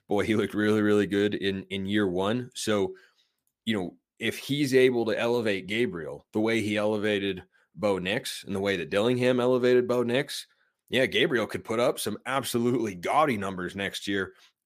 boy, he looked really, really good in in year one. So, you know, if he's able to elevate Gabriel the way he elevated Bo Nix, and the way that Dillingham elevated Bo Nix, yeah, Gabriel could put up some absolutely gaudy numbers next year